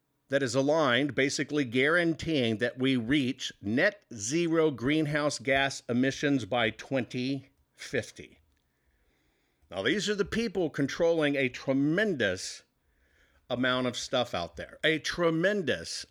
that is aligned basically guaranteeing that we reach net zero greenhouse gas emissions by 2050 now these are the people controlling a tremendous amount of stuff out there a tremendous